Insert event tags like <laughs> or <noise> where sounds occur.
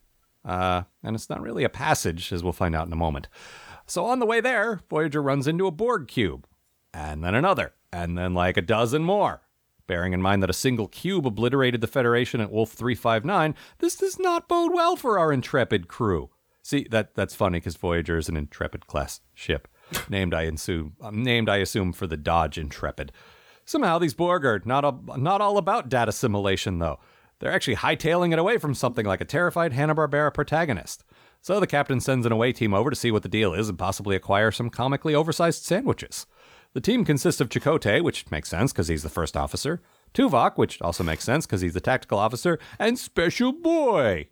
uh, and it's not really a passage, as we'll find out in a moment. So, on the way there, Voyager runs into a Borg cube, and then another. And then, like a dozen more. Bearing in mind that a single cube obliterated the Federation at Wolf 359, this does not bode well for our intrepid crew. See, that, that's funny because Voyager is an intrepid class ship, <laughs> named, I ensue, uh, named, I assume, for the Dodge Intrepid. Somehow, these Borg are not, uh, not all about data simulation, though. They're actually hightailing it away from something like a terrified Hanna-Barbera protagonist. So the captain sends an away team over to see what the deal is and possibly acquire some comically oversized sandwiches. The team consists of Chakotay, which makes sense because he's the first officer. Tuvok, which also makes sense because he's the tactical officer, and Special Boy,